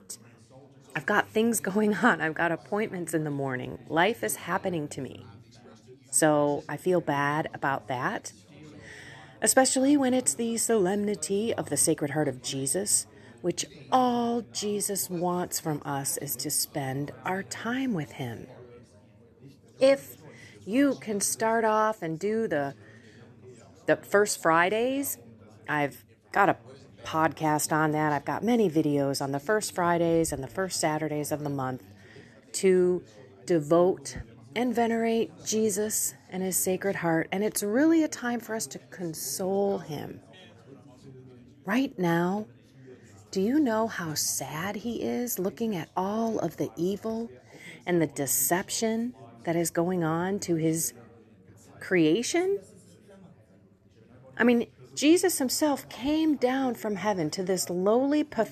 I've got things going on. I've got appointments in the morning. Life is happening to me. So, I feel bad about that. Especially when it's the solemnity of the Sacred Heart of Jesus, which all Jesus wants from us is to spend our time with him. If you can start off and do the the first Fridays, I've got a Podcast on that. I've got many videos on the first Fridays and the first Saturdays of the month to devote and venerate Jesus and his Sacred Heart. And it's really a time for us to console him. Right now, do you know how sad he is looking at all of the evil and the deception that is going on to his creation? I mean, Jesus himself came down from heaven to this lowly,